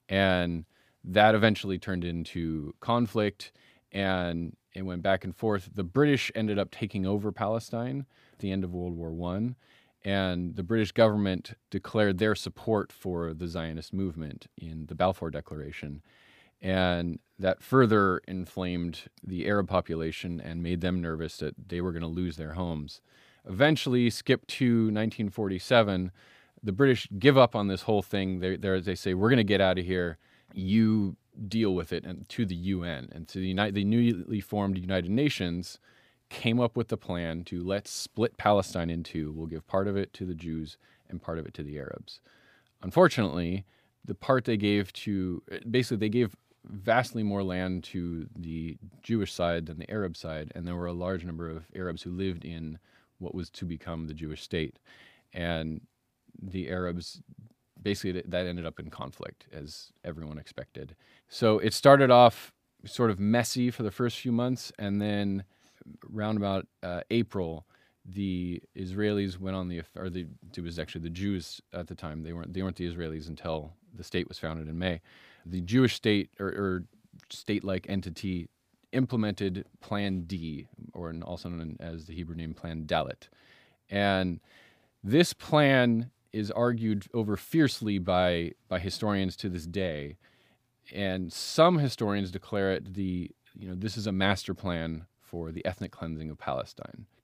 and that eventually turned into conflict and it went back and forth the british ended up taking over palestine at the end of world war I and the british government declared their support for the zionist movement in the balfour declaration and that further inflamed the Arab population and made them nervous that they were going to lose their homes. Eventually, skip to 1947, the British give up on this whole thing. They're, they're, they say, We're going to get out of here. You deal with it And to the UN. And so the, Uni- the newly formed United Nations came up with the plan to let's split Palestine in two. We'll give part of it to the Jews and part of it to the Arabs. Unfortunately, the part they gave to basically, they gave vastly more land to the Jewish side than the Arab side. And there were a large number of Arabs who lived in what was to become the Jewish state. And the Arabs, basically that ended up in conflict as everyone expected. So it started off sort of messy for the first few months. And then round about uh, April, the Israelis went on the, or the it was actually the Jews at the time, they weren't, they weren't the Israelis until the state was founded in May. The Jewish state or, or state like entity implemented Plan D, or also known as the Hebrew name Plan Dalit. And this plan is argued over fiercely by, by historians to this day. And some historians declare it the, you know, this is a master plan for the ethnic cleansing of Palestine.